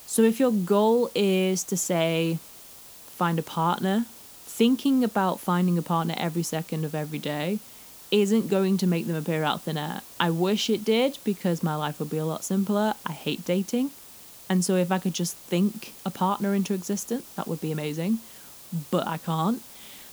so if your goal is to say find a partner thinking about finding a partner every second of every day isn't going to make them appear out thinner. I wish it did because my life would be a lot simpler. I hate dating. And so if I could just think a partner into existence, that would be amazing. But I can't.